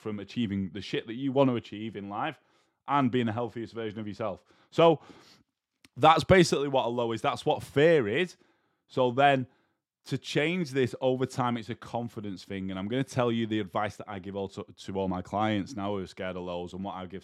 from achieving the shit that you want to achieve in life. And being the healthiest version of yourself. So that's basically what a low is. That's what fear is. So then to change this over time, it's a confidence thing. And I'm going to tell you the advice that I give also to all my clients now who are scared of lows and what I